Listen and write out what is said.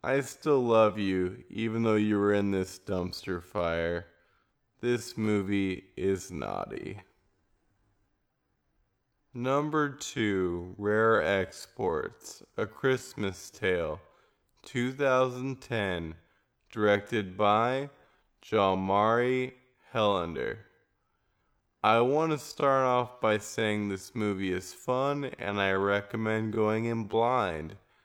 I still love you, even though you were in this dumpster fire. This movie is naughty. Number two Rare Exports A Christmas Tale, 2010, directed by. Jamari Hellander. I want to start off by saying this movie is fun and I recommend going in blind.